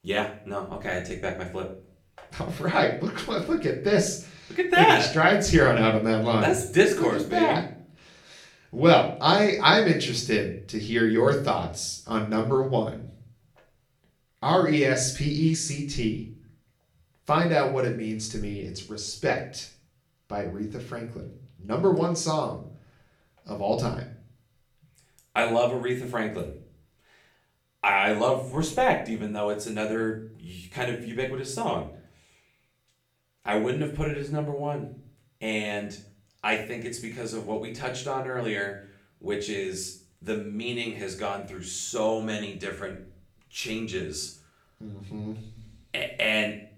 yeah. No. Okay. I take back my flip. All right, look look at this. Look at that. strides here on out on that line. That's discourse, baby. That. Well, I I'm interested to hear your thoughts on number one. Respect. Find out what it means to me. It's respect by Aretha Franklin. Number one song of all time. I love Aretha Franklin. I love respect, even though it's another kind of ubiquitous song. I wouldn't have put it as number one, and I think it's because of what we touched on earlier, which is the meaning has gone through so many different changes, mm-hmm. a- and